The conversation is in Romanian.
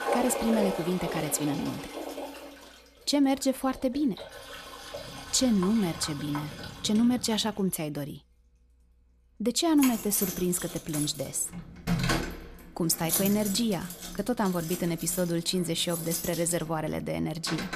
Care sunt primele cuvinte care îți vin în minte? Ce merge foarte bine? Ce nu merge bine? Ce nu merge așa cum ți-ai dori? De ce anume te surprinzi că te plângi des? Cum stai cu energia? Că tot am vorbit în episodul 58 despre rezervoarele de energie.